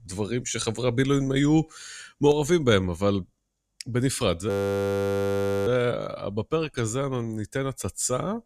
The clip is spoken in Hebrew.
שחברי הבילויים היו מעורבים בהם, אבל בנפרד. בפרק הזה אנחנו ניתן הצצה